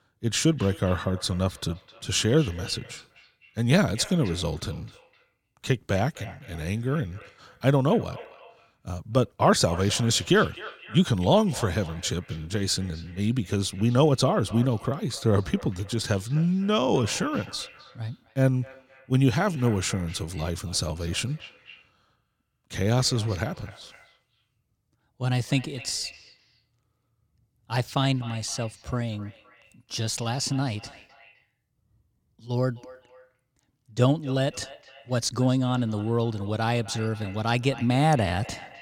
it should break our hearts enough to to share the message. And yeah, it's going to result in kickback and, and anger, and I don't know what. Uh, but our salvation is secure. You can long for heaven, Chip and Jason and me, because we know it's ours. We know Christ. There are people that just have no assurance. Right. And when you have no assurance of life and salvation. Chaos is what happens. When I think it's, I find myself praying just last night Lord, don't let what's going on in the world and what I observe and what I get mad at